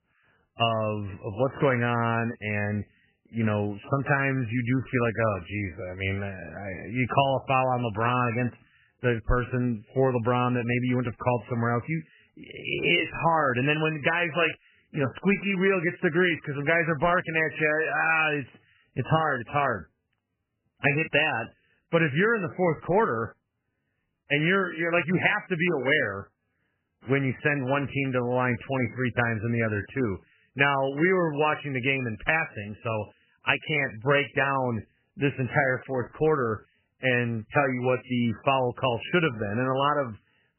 of of what's going on and you know, sometimes you do feel like, oh, geez, I mean, I, I, you call a foul on LeBron against the person for LeBron that maybe you wouldn't have called somewhere else. You, it's hard. And then when guys like you know Squeaky Wheel gets the grease because when guys are barking at you, ah, it's it's hard. It's hard. I get that, but if you're in the fourth quarter and you're you're like you have to be aware when you send one team to the line twenty three times and the other two. Now we were watching the game in passing, so i can't break down this entire fourth quarter and tell you what the foul call should have been and a lot of